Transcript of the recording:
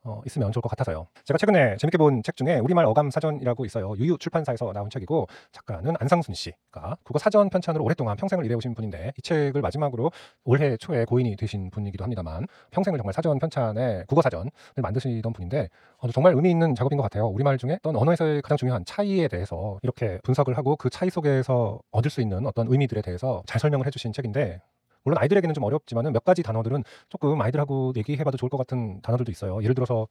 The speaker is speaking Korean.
어, 있으면 좋을 것 같아서요. 제가 최근에 재밌게 본책 중에 우리말 어감사전이라고 있어요. 유유 출판사에서 나온 책이고, 작가는 안상순 씨가 국어사전편찬으로 오랫동안 평생을 일해오신 분인데 이 책을 마지막으로 올해 초에 고인이 되신 분이기도 합니다만 평생을 정말 사전편찬에 국어사전을 만드시던 분인데 정말 의미 있는 작업인 것 같아요. 우리말 중에 어떤 언어에서 가장 중요한 차이에 대해서 이렇게 분석을 하고 그 차이속에서 얻을 수 있는 어떤 의미들에 대해서 잘 설명을 해주신 책인데 물론 아이들에게는 좀 어렵지만은 몇 가지 단어들은 조금 아이들하고 얘기해봐도 좋을 것 같은 단어들도 있어요. 예를 들어서